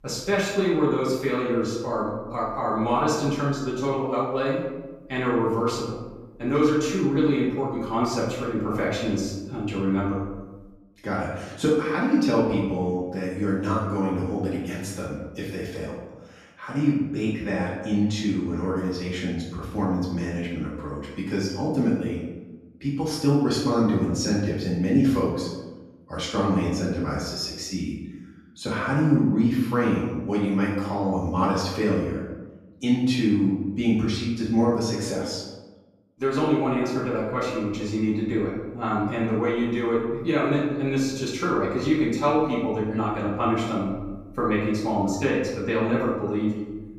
Especially where those failures are, are are modest in terms of the total outlay and are reversible, and those are two really important concepts for imperfectionists um, to remember. Got it. So, how do you tell people that you're not going to hold it against them if they fail? How do you bake that into an organization's performance management approach? Because ultimately, people still respond to incentives, and many folks are strongly incentivized to succeed. So, how do you reframe what you might call a modest failure into being perceived as more of a success? There's only one answer to that question, which is you need to do it. Um, and the way you do it, you know, and, it, and this is just true, right? Because you can tell people that you're not going to punish them for making small mistakes, but they'll never believe you.